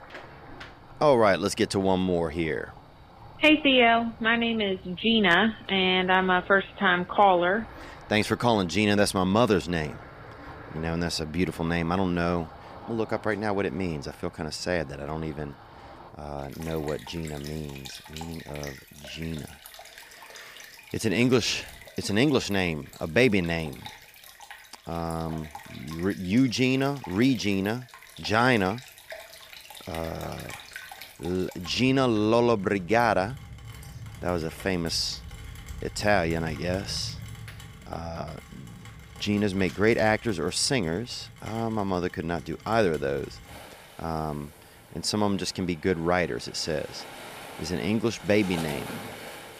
All right, let's get to one more here. Hey, Theo. My name is Gina, and I'm a first time caller. Thanks for calling, Gina. That's my mother's name. You know, and that's a beautiful name. I don't know. I'm gonna look up right now what it means. I feel kind of sad that I don't even uh, know what Gina means. Meaning of Gina? It's an English. It's an English name, a baby name. Um, Eugenia, Regina. Gina, uh, L- Gina Lollobrigida. That was a famous Italian, I guess. Uh, Ginas made great actors or singers. Uh, my mother could not do either of those, um, and some of them just can be good writers. It says is an English baby name.